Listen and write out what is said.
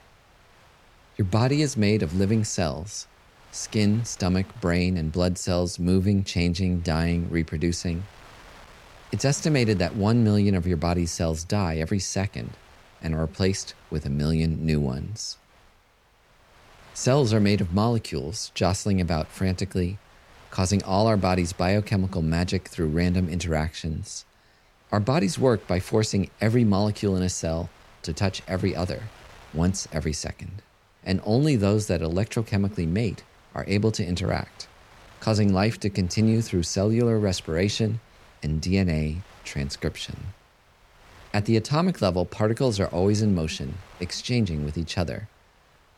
Your body is made of living cells, skin, stomach, brain, and blood cells moving, changing, dying, reproducing. It's estimated that one million of your body's cells die every second and are replaced with a million new ones. Cells are made of molecules jostling about frantically, causing all our body's biochemical magic through random interactions. Our bodies work by forcing every molecule in a cell to touch every other once every second. And only those that electrochemically mate are able to interact, causing life to continue through cellular respiration and DNA transcription. At the atomic level, particles are always in motion, exchanging with each other